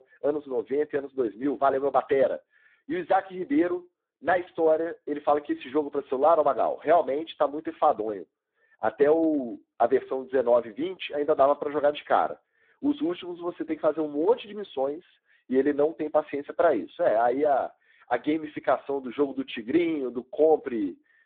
anos 90 e anos 2000, valeu meu batera. E o Isaac Ribeiro, na história, ele fala que esse jogo para celular, bagal, realmente tá muito enfadonho. Até o, a versão 19 20, ainda dava para jogar de cara. Os últimos você tem que fazer um monte de missões e ele não tem paciência para isso. É, aí a, a gamificação do jogo do tigrinho, do compre